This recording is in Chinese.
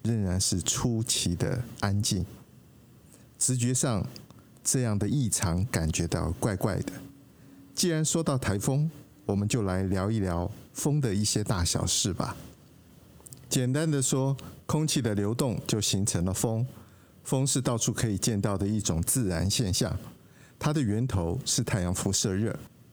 仍然是出奇的安静。直觉上，这样的异常感觉到怪怪的。既然说到台风，我们就来聊一聊风的一些大小事吧。简单的说，空气的流动就形成了风。风是到处可以见到的一种自然现象，它的源头是太阳辐射热